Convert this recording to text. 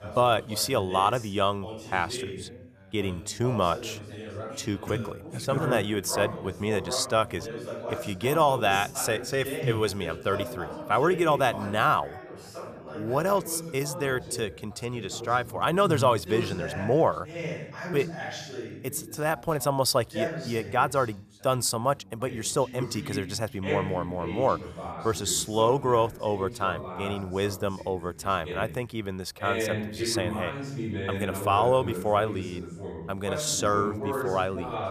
But you see a lot of young pastors getting too much, too quickly. Mm. Something that word. you had said with me that just stuck is: if you get all that, say say if mm. it was me, I'm 33. If I were to get all that now, yeah. what else is there to continue to strive for? I know mm. there's always vision. There's more, but. It's to that point, it's almost like you, you, God's already done so much, but you're still empty because there just has to be more and more and more and more versus slow growth over time, gaining wisdom over time. And I think even this concept of just saying, hey, I'm going to follow before I lead, I'm going to serve before I lead.